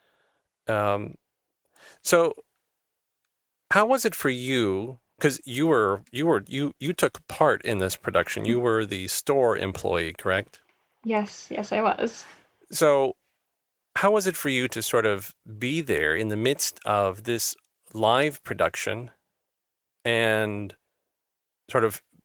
so how was it for you? because you were you were you you took part in this production you were the store employee correct yes yes i was so how was it for you to sort of be there in the midst of this live production and sort of